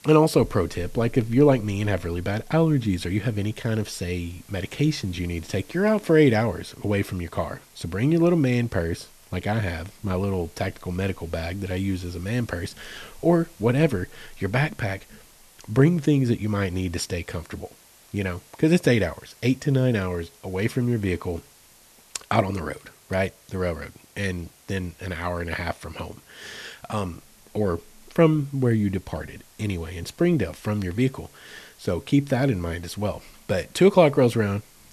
and also, pro tip, like if you're like me and have really bad allergies, or you have any kind of say medications you need to take, you're out for eight hours away from your car. So bring your little man purse like I have my little tactical medical bag that I use as a man purse or whatever your backpack. Bring things that you might need to stay comfortable, you know, because it's eight hours, eight to nine hours away from your vehicle, out on the road, right? The railroad. And then an hour and a half from home. Um or from where you departed anyway in Springdale from your vehicle. So keep that in mind as well. But two o'clock rolls around,